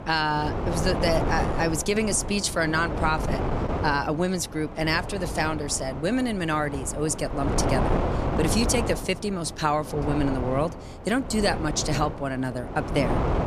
it was that uh, I was giving a speech for a nonprofit, uh, a women's group. And after the founder said, Women and minorities always get lumped together. But if you take the 50 most powerful women in the world, they don't do that much to help one another up there.